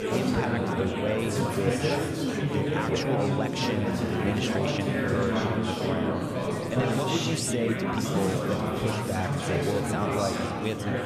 impact the way in which the actual election administration occurred on the ground? And then what would you say to people that would push back and say, "Well, it sounds like cuz we had some